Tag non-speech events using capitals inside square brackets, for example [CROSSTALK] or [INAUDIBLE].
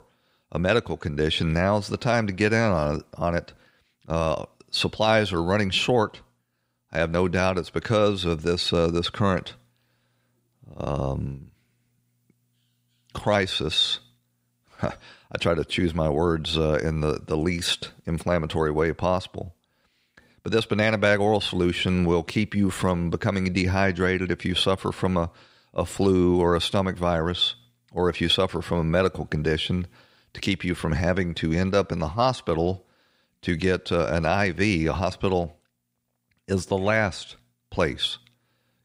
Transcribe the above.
a medical condition, now's the time to get in on it. On it uh, supplies are running short i have no doubt it's because of this, uh, this current um, crisis [LAUGHS] i try to choose my words uh, in the, the least inflammatory way possible but this banana bag oil solution will keep you from becoming dehydrated if you suffer from a, a flu or a stomach virus or if you suffer from a medical condition to keep you from having to end up in the hospital to get uh, an IV, a hospital is the last place